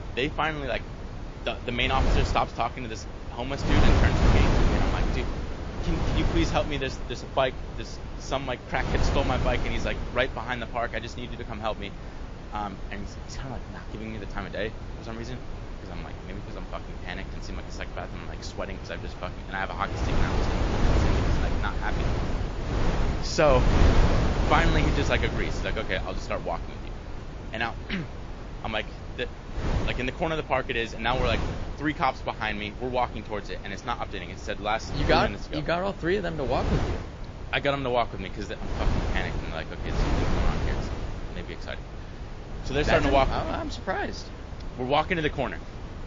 They finally, like, the, the main officer stops talking to this homeless dude and turns to me. And I'm like, dude, can can you please help me? There's, there's a bike, there's, some like crackhead stole my bike, and he's like right behind the park. I just need you to come help me. Um, and he's, he's kind of like not giving me the time of day for some reason because I'm like maybe because I'm fucking panicked and seem like a psychopath, and I'm like sweating because I've just fucking and I have a hockey stick and I almost hit him with a hockey stick, and he's like not happy. So finally, he just like agrees. He's like, okay, I'll just start walking with you. And now I'm like the like in the corner of the park it is, and now we're like three cops behind me. We're walking towards it, and it's not updating. It said last you got minutes ago. you got all three of them to walk with you. I got him to walk with me because I'm fucking panicked and like, okay, something's going on here. It's maybe exciting. So they're starting That's to walk an, with me. I'm surprised. We're walking to the corner